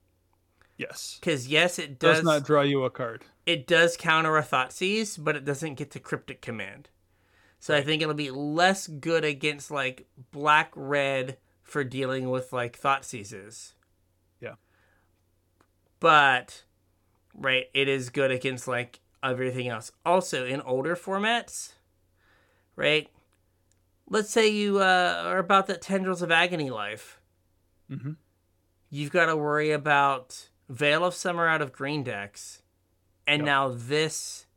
Yes, because yes, it does, it does not draw you a card. It does counter a thoughtseize, but it doesn't get to cryptic command. So, I think it'll be less good against like black red for dealing with like thought seizes. Yeah. But, right, it is good against like everything else. Also, in older formats, right, let's say you uh, are about the Tendrils of Agony life. hmm. You've got to worry about Veil of Summer out of green decks, and yep. now this